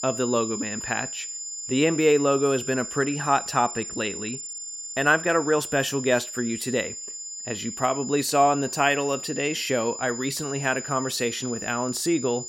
of the Logoman patch, the NBA logo has been a pretty hot topic lately, and I've got a real special guest for you today. As you probably saw in the title of today's show, I recently had a conversation with Alan Siegel,